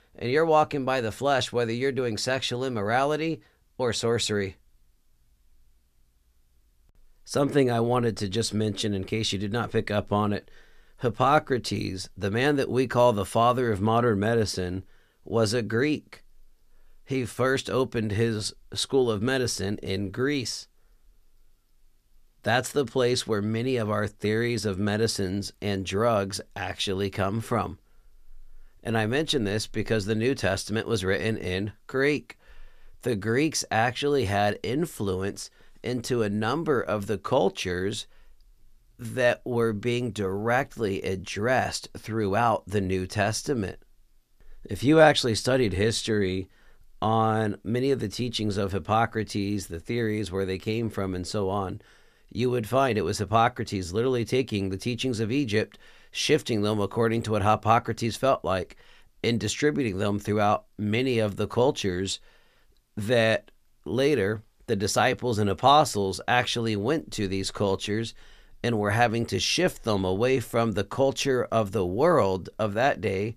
And you're walking by the flesh whether you're doing sexual immorality or sorcery. Something I wanted to just mention in case you did not pick up on it. Hippocrates, the man that we call the father of modern medicine, was a Greek. He first opened his school of medicine in Greece. That's the place where many of our theories of medicines and drugs actually come from. And I mention this because the New Testament was written in Greek. The Greeks actually had influence into a number of the cultures. That were being directly addressed throughout the New Testament. If you actually studied history on many of the teachings of Hippocrates, the theories where they came from, and so on, you would find it was Hippocrates literally taking the teachings of Egypt, shifting them according to what Hippocrates felt like, and distributing them throughout many of the cultures that later the disciples and apostles actually went to these cultures. And we're having to shift them away from the culture of the world of that day